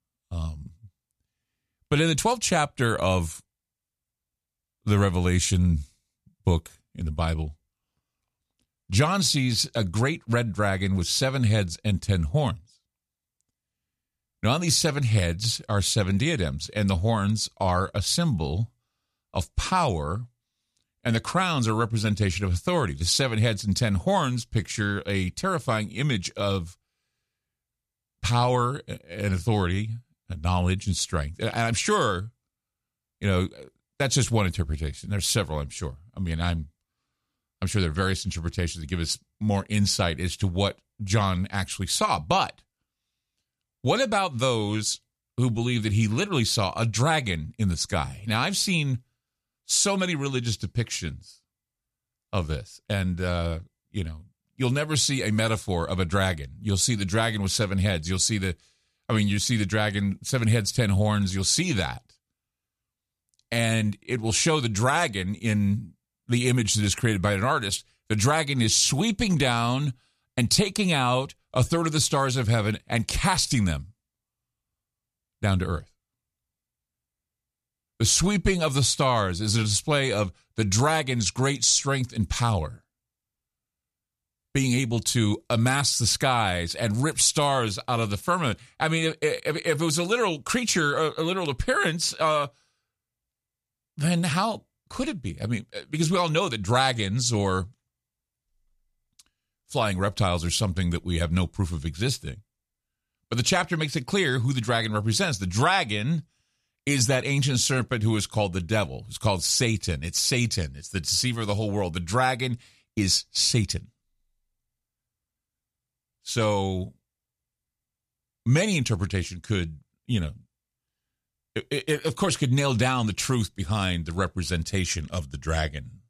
Um, But in the 12th chapter of the Revelation... Book in the Bible. John sees a great red dragon with seven heads and ten horns. Now, on these seven heads are seven diadems, and the horns are a symbol of power, and the crowns are a representation of authority. The seven heads and ten horns picture a terrifying image of power and authority, and knowledge and strength. And I'm sure, you know that's just one interpretation there's several i'm sure i mean i'm i'm sure there are various interpretations that give us more insight as to what john actually saw but what about those who believe that he literally saw a dragon in the sky now i've seen so many religious depictions of this and uh you know you'll never see a metaphor of a dragon you'll see the dragon with seven heads you'll see the i mean you see the dragon seven heads ten horns you'll see that and it will show the dragon in the image that is created by an artist. The dragon is sweeping down and taking out a third of the stars of heaven and casting them down to earth. The sweeping of the stars is a display of the dragon's great strength and power, being able to amass the skies and rip stars out of the firmament. I mean, if, if, if it was a literal creature, a, a literal appearance, uh, then how could it be? I mean, because we all know that dragons or flying reptiles are something that we have no proof of existing. But the chapter makes it clear who the dragon represents. The dragon is that ancient serpent who is called the devil. It's called Satan. It's Satan. It's the deceiver of the whole world. The dragon is Satan. So many interpretation could you know. It, it, it, of course, could nail down the truth behind the representation of the dragon.